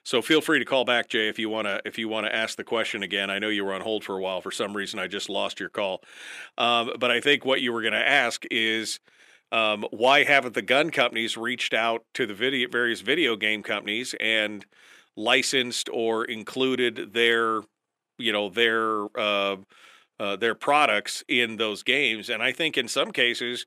so feel free to call back Jay if you wanna if you wanna ask the question again. I know you were on hold for a while for some reason. I just lost your call, um, but I think what you were gonna ask is um, why haven't the gun companies reached out to the video, various video game companies and licensed or included their you know their uh, uh, their products in those games? And I think in some cases.